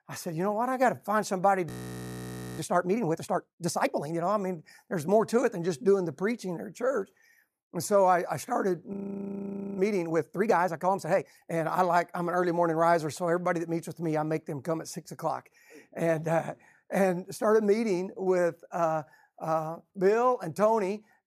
I said, "You know what? I got to find somebody to start meeting with and start discipling." You know, I mean, there's more to it than just doing the preaching in at church. And so I, I started meeting with three guys. I call them, and said, "Hey," and I like I'm an early morning riser, so everybody that meets with me, I make them come at six o'clock, and uh, and started meeting with. uh uh, bill and tony